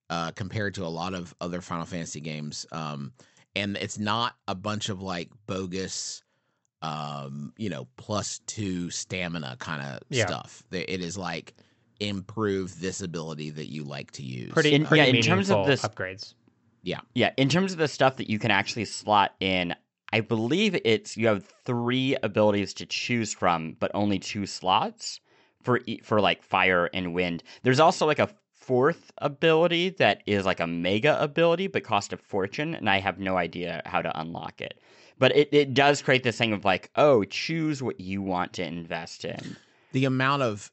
uh, compared to a lot of other Final Fantasy games, um, and it's not a bunch of like bogus, um, you know, plus two stamina kind of yeah. stuff. It is like improve this ability that you like to use. Pretty, uh, yeah, pretty yeah. In terms of this, upgrades, yeah, yeah. In terms of the stuff that you can actually slot in, I believe it's you have three abilities to choose from, but only two slots for e- for like fire and wind. There's also like a fourth ability that is like a mega ability but cost a fortune and I have no idea how to unlock it. But it, it does create this thing of like, oh, choose what you want to invest in. The amount of